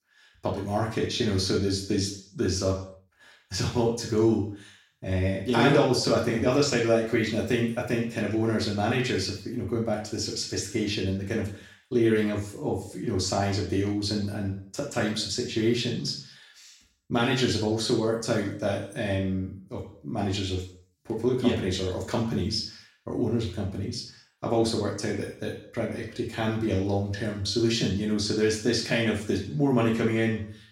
public markets, you know. So there's there's there's a there's a lot to go. Uh, yeah, and you know, also, I think the other side of that equation, I think, I think kind of owners and managers have, you know, going back to this sort of sophistication and the kind of layering of, of, you know, size of deals and, and t- types of situations. Managers have also worked out that, um, of managers of portfolio companies yeah. or of companies or owners of companies have also worked out that, that private equity can be a long-term solution, you know, so there's this kind of, there's more money coming in.